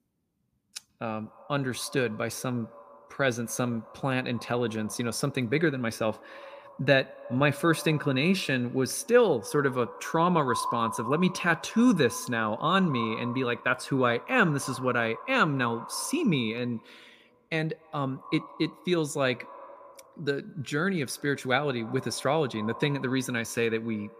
um, understood by some presence, some plant intelligence, you know, something bigger than myself, that my first inclination was still sort of a trauma response of let me tattoo this now on me and be like that's who I am, this is what I am now. See me and and um it it feels like the journey of spirituality with astrology and the thing that the reason I say that we